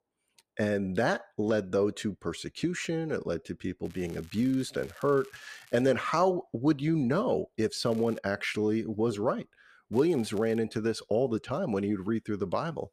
and that led though to persecution. It led to people being abused and hurt. And then, how would you know if someone actually was right? Williams ran into this all the time when he would read through the Bible.